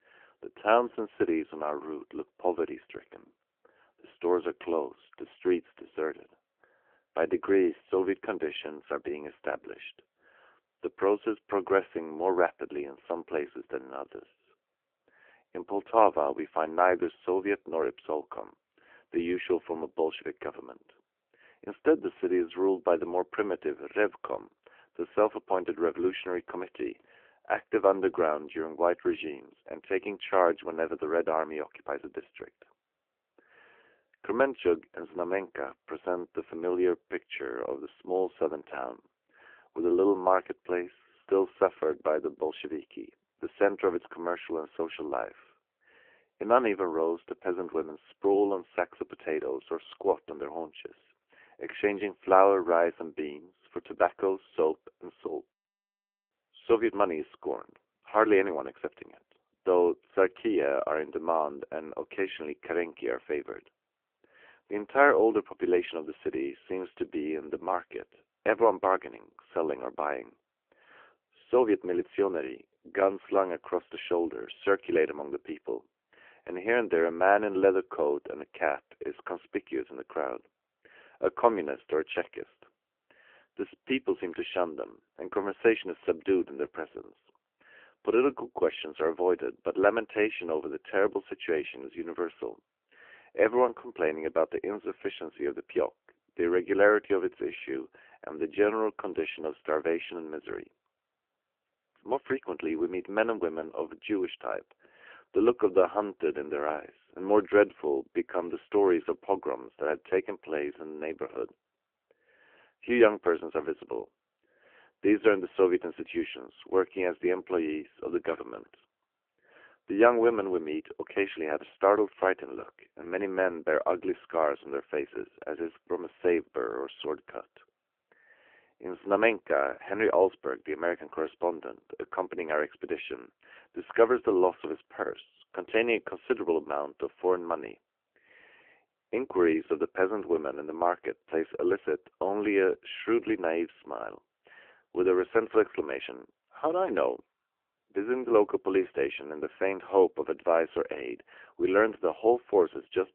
The towns and cities on our route look poverty stricken. The stores are closed, the streets deserted. By degrees, Soviet conditions are being established, the process progressing more rapidly in some places than in others. In Poltava, we find neither Soviet nor Ipsolkom, the usual form of Bolshevik government. Instead, the city is ruled by the more primitive Revkom, the self appointed revolutionary committee active underground during white regimes and taking charge whenever the red army occupies a district kremenchug and znamenka present the familiar picture of the small southern town with a little market place still suffered by the bolsheviki the centre of its commercial and social life in uneven rows the peasant women sprawl on sacks of potatoes or squat on their haunches exchanging flour rice and beans for tobacco soap and salt. Soviet money is scorned, hardly anyone accepting it, though Tsarkia are in demand and occasionally Karenki are favored. The entire older population of the city seems to be in the market, everyone bargaining, selling or buying. Soviet military, guns slung across the shoulder, circulate among the people, and here and there a man in a leather coat and a cap is conspicuous in the crowd. A communist or a czechist. The people seem to shun them, and conversation is subdued in their presence. Political questions are avoided, but lamentation over the terrible situation is universal, everyone complaining about the insufficiency of the piok, the irregularity of its issue, and the general condition of starvation and misery. More frequently we meet men and women of Jewish type, the look of the hunted in their eyes, and more dreadful become the stories of pogroms that had taken place in the neighbourhood few young persons are visible these are in the soviet institutions working as the employees of the government the young women we meet occasionally have a startled frightened look and many men bear ugly scars on their faces as is from a saber or sword cut in znamenka henry alsberg the american correspondent accompanying our expedition discovers the loss of his purse containing a considerable amount of foreign money inquiries of the peasant women in the market place elicit only a shrewdly naive smile, with a resentful exclamation, "how do i know?" visiting the local police station in the faint hope of advice or aid, we learn that the whole force has just